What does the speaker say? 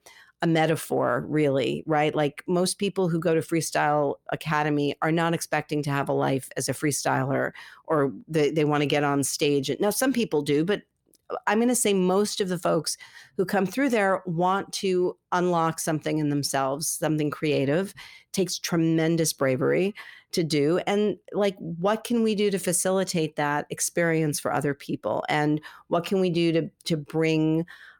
a metaphor, really, right? Like most people who go to Freestyle Academy are not expecting to have a life as a freestyler or they, they want to get on stage. Now, some people do, but I'm gonna say most of the folks who come through there want to unlock something in themselves, something creative. It takes tremendous bravery to do. And like what can we do to facilitate that experience for other people? And what can we do to to bring